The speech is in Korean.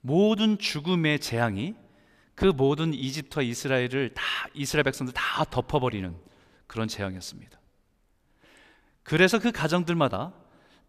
모든 죽음의 재앙이 그 모든 이집트와 이스라엘을 다 이스라엘 백성들 다 덮어버리는 그런 재앙이었습니다 그래서 그 가정들마다